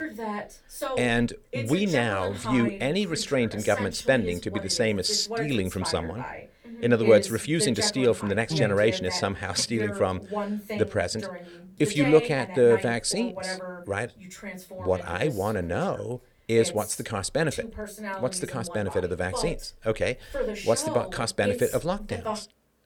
And we now view any restraint in government spending to be the same as stealing from someone. In other words, refusing to steal from the next mm. generation is somehow stealing from. The present. If you look at the vaccines, right, what I want to know is what's the cost benefit? What's the cost benefit of the vaccines? Okay. What's the cost benefit of lockdowns?